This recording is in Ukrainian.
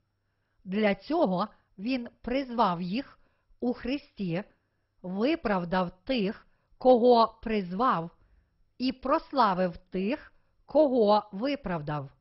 Для цього Він призвав їх. У Христі виправдав тих, кого призвав, і прославив тих, кого виправдав